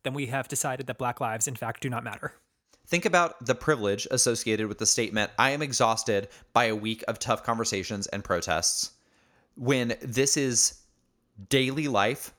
then we have decided that black lives, in fact do not matter. Think about the privilege associated with the statement. I am exhausted by a week of tough conversations and protests when this is daily life